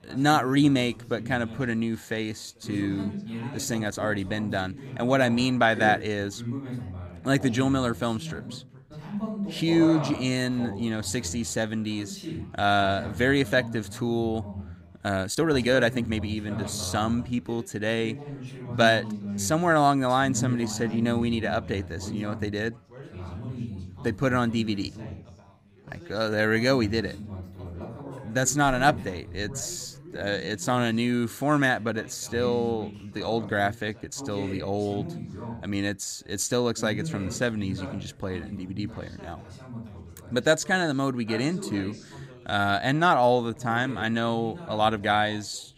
not remake, but kind of put a new face to this thing that's already been done. And what I mean by that is, like the Joel Miller film strips, huge in you know 60s, 70s, uh, very effective tool, uh, still really good, I think maybe even to some people today. But somewhere along the line, somebody said, you know, we need to update this. And You know what they did? they put it on dvd like oh there we go we did it that's not an update it's uh, it's on a new format but it's still the old graphic it's still the old i mean it's it still looks like it's from the 70s you can just play it in dvd player now but that's kind of the mode we get into uh, and not all the time i know a lot of guys